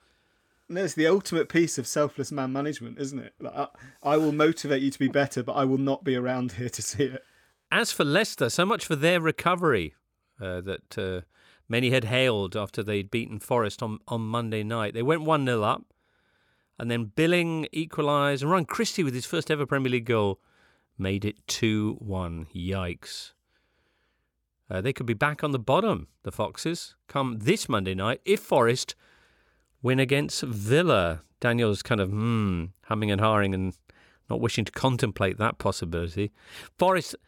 No, it's the ultimate piece of selfless man management, isn't it? Like, I, I will motivate you to be better, but I will not be around here to see it. As for Leicester, so much for their recovery uh, that uh, many had hailed after they'd beaten Forest on on Monday night. They went one 0 up. And then Billing equalised, and Ryan Christie, with his first ever Premier League goal, made it two-one. Yikes! Uh, they could be back on the bottom. The Foxes come this Monday night if Forrest win against Villa. Daniel's kind of mm, humming and hawing and not wishing to contemplate that possibility. Forrest,